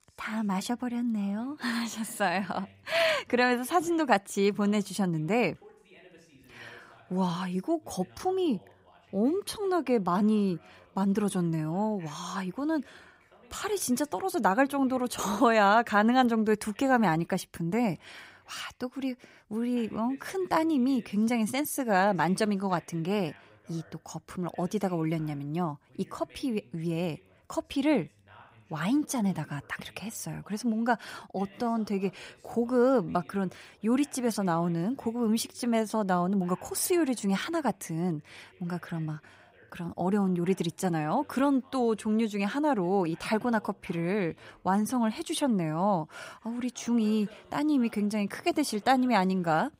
다 마셔버렸네요. 하셨어요. 그러면서 사진도 같이 보내주셨는데, 와, 이거 거품이 엄청나게 많이 만들어졌네요. 와, 이거는 팔이 진짜 떨어져 나갈 정도로 저어야 가능한 정도의 두께감이 아닐까 싶은데, 와, 또 우리, 우리, 응, 큰 따님이 굉장히 센스가 만점인 것 같은 게, 이또 거품을 어디다가 올렸냐면요. 이 커피 위, 위에, 커피를 와인잔에다가 딱 이렇게 했어요. 그래서 뭔가 어떤 되게 고급 막 그런 요리집에서 나오는 고급 음식집에서 나오는 뭔가 코스 요리 중에 하나 같은 뭔가 그런 막 그런 어려운 요리들 있잖아요. 그런 또 종류 중에 하나로 이 달고나 커피를 완성을 해주셨네요. 우리 중이 따님이 굉장히 크게 되실 따님이 아닌가